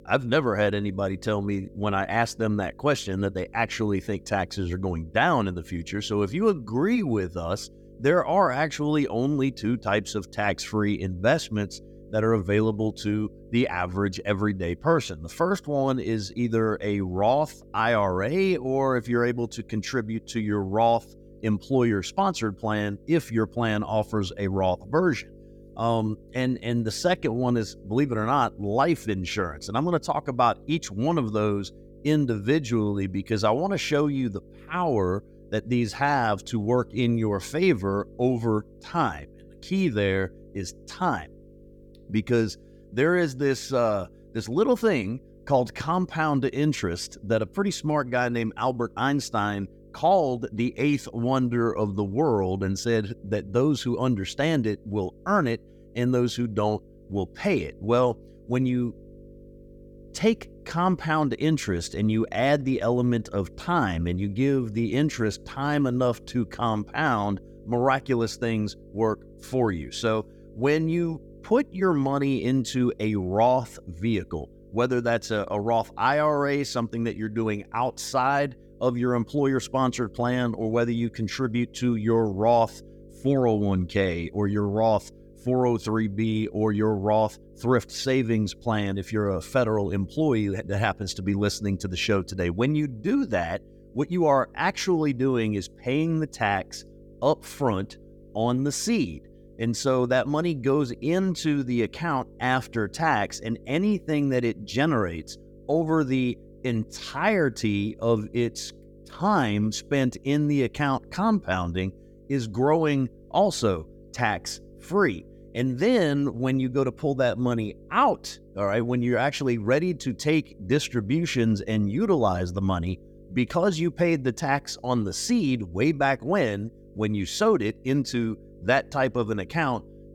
I've never had anybody tell me when I asked them that question that they actually think taxes are going down in the future. So if you agree with us, there are actually only two types of tax free investments that are available to the average everyday person. The first one is either a Roth IRA or if you're able to contribute to your Roth employer sponsored plan, if your plan offers a Roth version. Um, and, and the second one is, believe it or not, life insurance. And I'm going to talk about each one of those individually because I want to show you the power that these have to work in your favor over time. And the key there is time because there is this, uh, this little thing called compound interest that a pretty smart guy named Albert Einstein. Called the eighth wonder of the world and said that those who understand it will earn it and those who don't will pay it. Well, when you take compound interest and you add the element of time and you give the interest time enough to compound, miraculous things work for you. So when you put your money into a Roth vehicle, whether that's a Roth IRA, something that you're doing outside of your employer sponsored plan or whether you contribute to your Roth 401k or your Roth 403b or your Roth Thrift Savings Plan if you're a federal employee that happens to be listening to the show today when you do that what you are actually doing is paying the tax up front on the seed and so that money goes into the account after tax and anything that it generates over the Entirety of its time spent in the account compounding is growing also tax free. And then when you go to pull that money out, all right, when you're actually ready to take distributions and utilize the money, because you paid the tax on the seed way back when, when you sowed it into that type of an account,